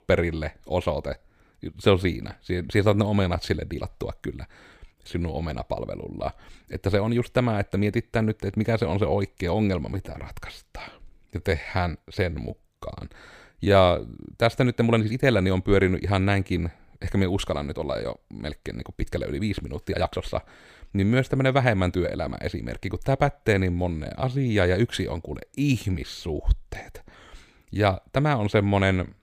perille osoite, se on siinä, siinä saat siis ne omenat sille diilattua kyllä sinun omena palvelulla. Että se on just tämä, että mietitään nyt, että mikä se on se oikea ongelma, mitä ratkaistaan. Ja tehdään sen mukaan. Ja tästä nyt mulla niin siis itselläni on pyörinyt ihan näinkin, ehkä me uskallan nyt olla jo melkein niin pitkälle yli viisi minuuttia jaksossa, niin myös tämmöinen vähemmän työelämä esimerkki, kun tämä pätee niin monne asia ja yksi on kuule ihmissuhteet. Ja tämä on semmonen.